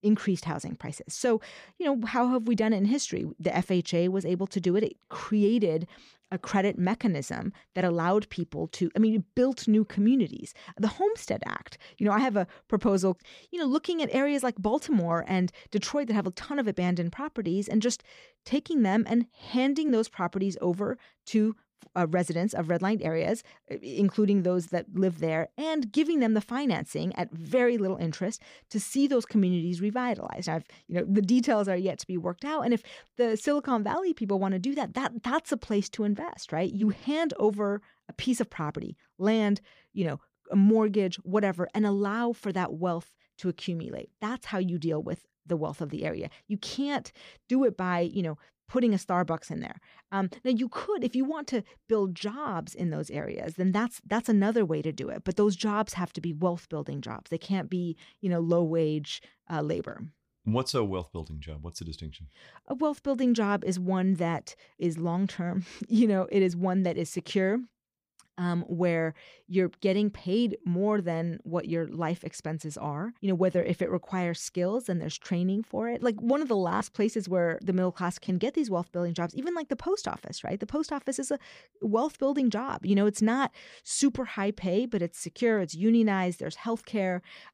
increased housing prices. So, you know, how have we done it in history? The FHA was able to do it. It created a credit mechanism that allowed people to I mean, it built new communities. The Homestead Act. You know, I have a proposal, you know, looking at areas like Baltimore and Detroit that have a ton of abandoned properties and just taking them and handing those properties over to uh, residents of redlined areas, including those that live there, and giving them the financing at very little interest to see those communities revitalized. Now, if, you know the details are yet to be worked out. And if the Silicon Valley people want to do that, that that's a place to invest, right? You hand over a piece of property, land, you know, a mortgage, whatever, and allow for that wealth to accumulate. That's how you deal with the wealth of the area. You can't do it by you know putting a starbucks in there um, now you could if you want to build jobs in those areas then that's that's another way to do it but those jobs have to be wealth building jobs they can't be you know low wage uh, labor what's a wealth building job what's the distinction a wealth building job is one that is long term you know it is one that is secure um, where you're getting paid more than what your life expenses are, you know, whether if it requires skills and there's training for it, like one of the last places where the middle class can get these wealth-building jobs, even like the post office, right? the post office is a wealth-building job. you know, it's not super high pay, but it's secure, it's unionized, there's health care,